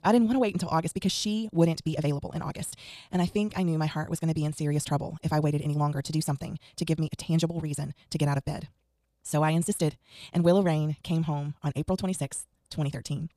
I didn't want to wait until August because she wouldn't be available in August. And I think I knew my heart was going to be in serious trouble if I waited any longer to do something to give me a tangible reason to get out of bed. So I insisted. And Willow Rain came home on April 26, 2013.